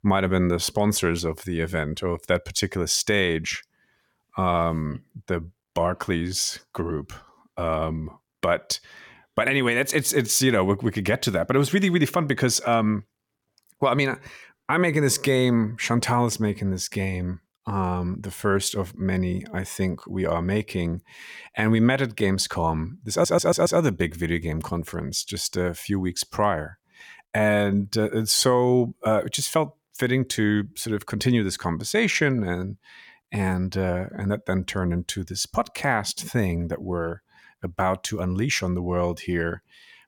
might have been the sponsors of the event or of that particular stage, um, the Barclays Group. Um, but, but anyway, it's, it's, it's you know we, we could get to that. But it was really really fun because, um, well, I mean, I, I'm making this game. Chantal is making this game, um, the first of many, I think we are making. And we met at Gamescom, this other big video game conference, just a few weeks prior. And, uh, and so uh, it just felt fitting to sort of continue this conversation and and uh, and that then turned into this podcast thing that we're about to unleash on the world here